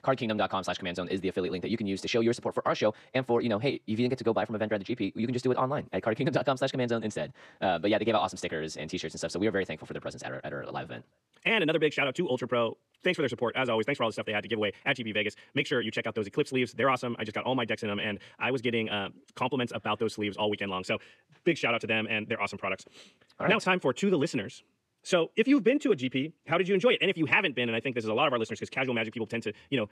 cardkingdom.com slash command zone is the affiliate link that you can use to show your support for our show and for you know hey if you didn't get to go buy from a vendor at the gp you can just do it online at cardkingdom.com slash command zone instead uh, but yeah they gave out awesome stickers and t-shirts and stuff so we are very thankful for their presence at our at our live event and another big shout out to ultra pro Thanks for their support, as always. Thanks for all the stuff they had to give away at GP Vegas. Make sure you check out those Eclipse sleeves. They're awesome. I just got all my decks in them, and I was getting uh, compliments about those sleeves all weekend long. So, big shout out to them and their awesome products. All right. Now it's time for To the Listeners. So, if you've been to a GP, how did you enjoy it? And if you haven't been, and I think this is a lot of our listeners, because casual magic people tend to, you know,